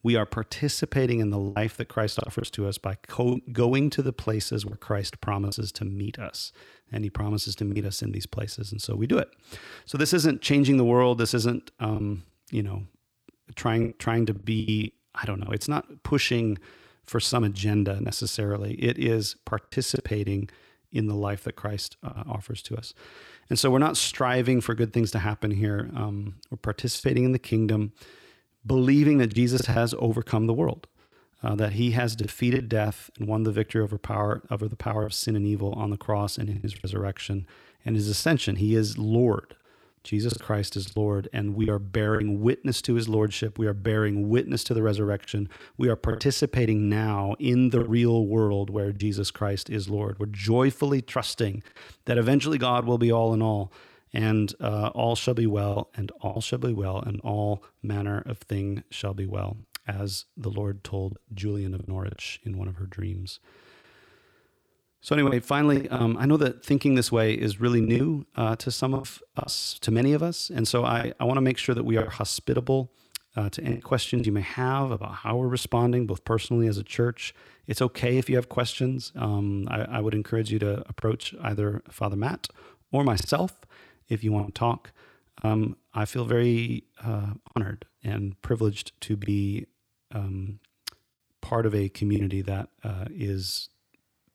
We are participating in the life that Christ offers to us by co- going to the places where Christ promises to meet us and he promises to meet us in these places. and so we do it. So this isn't changing the world, this isn't um, you know, trying trying to be, I don't know, it's not pushing for some agenda necessarily. It is participating in the life that Christ uh, offers to us. And so we're not striving for good things to happen here. Um, we're participating in the kingdom believing that Jesus has overcome the world uh, that he has defeated death and won the victory over power over the power of sin and evil on the cross and in his resurrection and his ascension he is lord Jesus Christ is lord and we are bearing witness to his lordship we are bearing witness to the resurrection we are participating now in the real world where Jesus Christ is lord we're joyfully trusting that eventually god will be all in all and uh, all shall be well, and all shall be well, and all manner of thing shall be well, as the Lord told Julian of Norwich in one of her dreams. So, anyway, finally, um, I know that thinking this way is really new uh, to some of us, to many of us. And so, I, I wanna make sure that we are hospitable uh, to any questions you may have about how we're responding, both personally as a church. It's okay if you have questions, um, I, I would encourage you to approach either Father Matt or myself if you want to talk um, i feel very uh, honored and privileged to be um, part of a community that uh, is